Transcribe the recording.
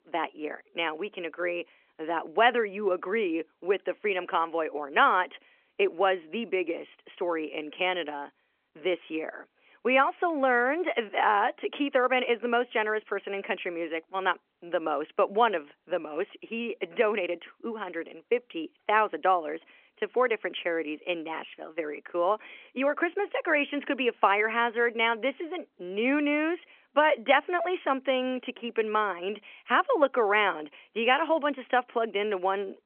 that year. Now, we can agree that whether you agree with the Freedom Convoy or not, it was the biggest story in Canada this year we also learned that keith urban is the most generous person in country music well not the most but one of the most he donated $250000 to four different charities in nashville very cool your christmas decorations could be a fire hazard now this isn't new news but definitely something to keep in mind have a look around do you got a whole bunch of stuff plugged into one